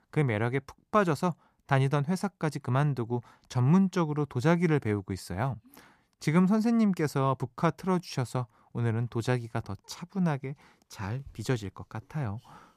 그 매력에 푹 빠져서 다니던 회사까지 그만두고 전문적으로 도자기를 배우고 있어요. 지금 선생님께서 북카 틀어주셔서 오늘은 도자기가 더 차분하게 잘 빚어질 것 같아요.